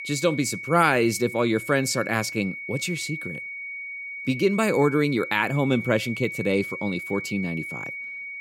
just don't be surprised if all your friends start asking what's your secret begin by ordering your at home impression kit today for only